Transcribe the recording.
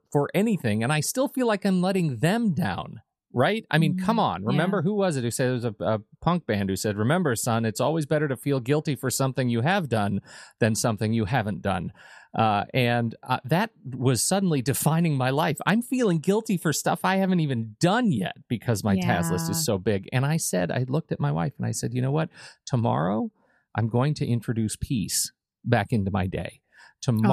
For anything, and I still feel like I'm letting them down, right? I mean, come on, remember yeah. who was it who said there was a, a punk band who said, "Remember, son, it's always better to feel guilty for something you have done than something you haven't done." Uh, and uh, that was suddenly defining my life. I'm feeling guilty for stuff I haven't even done yet, because my yeah. task list is so big. And I said I looked at my wife and I said, "You know what? Tomorrow I'm going to introduce peace back into my day."